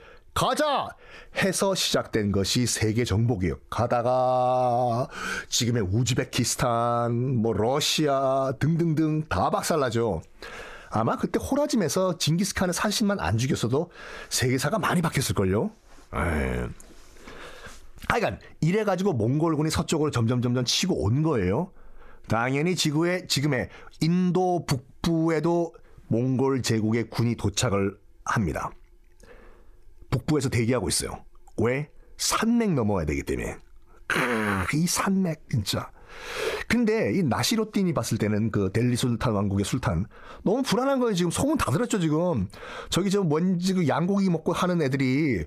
가자! 해서 시작된 것이 세계 정복이에요. 가다가, 지금의 우즈베키스탄, 뭐, 러시아, 등등등 다 박살 나죠. 아마 그때 호라짐에서 징기스칸의 사신만 안 죽였어도 세계사가 많이 바뀌었을걸요? 아, 이 하여간, 이래가지고 몽골군이 서쪽으로 점점점점 점점 치고 온 거예요. 당연히 지구의 지금의 인도, 북, 북부에도 몽골 제국의 군이 도착을 합니다. 북부에서 대기하고 있어요. 왜 산맥 넘어야 되기 때문에. 아, 이 산맥 진짜. 근데 이 나시로딘이 봤을 때는 그 델리 술탄 왕국의 술탄 너무 불안한 건 지금 소문다 들었죠 지금 저기 저 먼지 그 양고기 먹고 하는 애들이